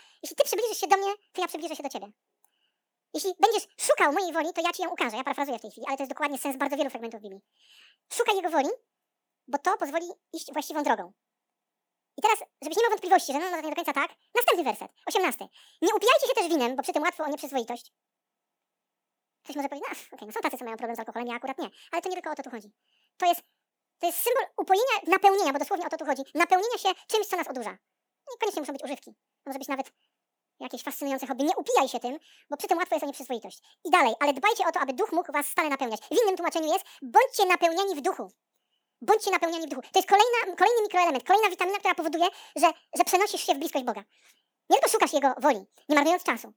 Jeśli ty przybliżysz się do mnie, to ja przybliżę się do ciebie. Jeśli będziesz szukał mojej woli, to ja ci ją ukażę. Ja parafrazuję w tej chwili, ale to jest dokładnie sens bardzo wielu fragmentów Biblii. Szukaj Jego woli, bo to pozwoli Iść właściwą drogą. I teraz, żebyś nie miał wątpliwości, że no, może to nie do końca tak, następny werset, osiemnasty. Nie upijajcie się też winem, bo przy tym łatwo o nieprzyzwoitość. Ktoś może powiedzieć, no, ok, no są tacy, co mają problem z alkoholem, ja akurat nie. Ale to nie tylko o to tu chodzi. To jest to jest symbol upojenia, napełnienia, bo dosłownie o to tu chodzi: napełnienia się czymś, co nas odurza. Koniecznie muszą być używki, a może być nawet jakieś fascynujące hobby. Nie upijaj się tym, bo przy tym łatwo jest o nieprzyzwoitość. I dalej, ale dbajcie o to, aby duch mógł Was stale napełniać. W innym tłumaczeniu jest: bądźcie napełniani w duchu. Bądźcie napełniani w duchu. To jest kolejna, kolejny mikroelement, kolejna witamina, która powoduje, że, że przenosisz się w bliskość Boga. Nie tylko szukasz Jego woli, nie marnując czasu,